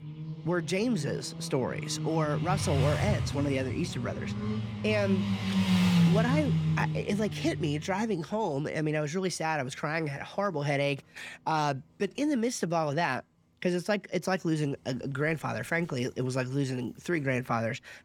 were James's stories or Russell or Ed's, one of the other Easter brothers, and what I. I, it like hit me driving home i mean i was really sad i was crying i had a horrible headache uh, but in the midst of all of that because it's like it's like losing a grandfather frankly it was like losing three grandfathers